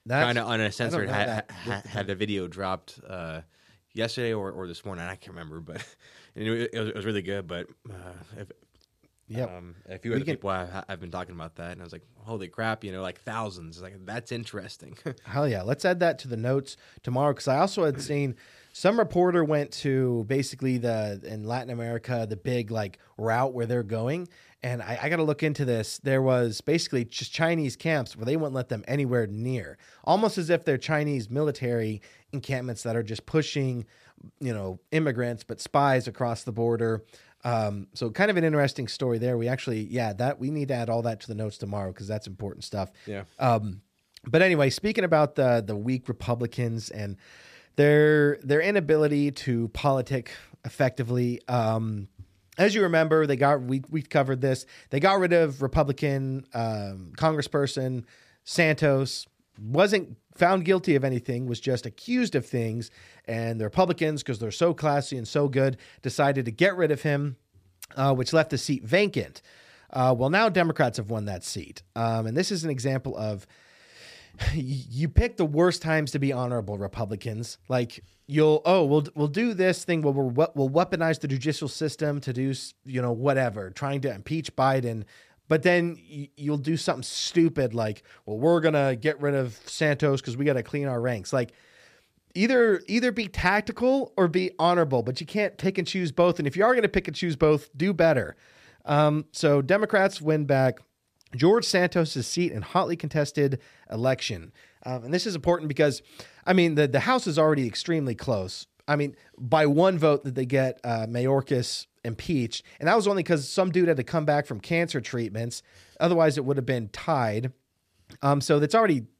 China on a censored had had the video dropped uh, yesterday or or this morning. I can't remember, but you know, it, it, was, it was really good. But. Uh, if, yeah, if you other can, people, I, I've been talking about that, and I was like, "Holy crap!" You know, like thousands. It's like that's interesting. Hell yeah! Let's add that to the notes tomorrow. Because I also had seen some reporter went to basically the in Latin America the big like route where they're going, and I, I got to look into this. There was basically just Chinese camps where they wouldn't let them anywhere near. Almost as if they're Chinese military encampments that are just pushing, you know, immigrants, but spies across the border. Um, so kind of an interesting story there. We actually, yeah, that we need to add all that to the notes tomorrow because that's important stuff. Yeah. Um, but anyway, speaking about the the weak Republicans and their their inability to politic effectively, um, as you remember, they got we we covered this. They got rid of Republican um, Congressperson Santos. Wasn't found guilty of anything. Was just accused of things. And the Republicans, because they're so classy and so good, decided to get rid of him, uh, which left the seat vacant. Uh, well, now Democrats have won that seat. Um, and this is an example of you pick the worst times to be honorable Republicans. Like you'll oh we'll we'll do this thing. we we'll we'll weaponize the judicial system to do you know whatever, trying to impeach Biden. But then y- you'll do something stupid like, well, we're gonna get rid of Santos because we got to clean our ranks. Like, either either be tactical or be honorable, but you can't take and choose both. And if you are gonna pick and choose both, do better. Um, so Democrats win back George Santos's seat in hotly contested election, um, and this is important because, I mean, the the House is already extremely close. I mean, by one vote, that they get uh, Mayorkas impeached. And that was only because some dude had to come back from cancer treatments. Otherwise, it would have been tied. Um, so that's already